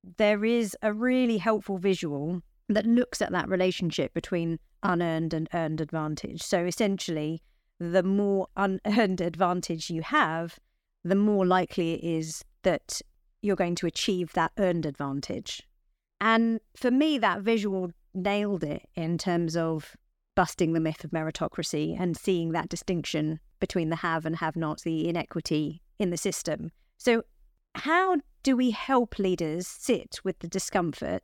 there is a really helpful visual that looks at that relationship between unearned and earned advantage so essentially the more unearned advantage you have the more likely it is that you're going to achieve that earned advantage and for me that visual nailed it in terms of Busting the myth of meritocracy and seeing that distinction between the have and have nots, the inequity in the system. So, how do we help leaders sit with the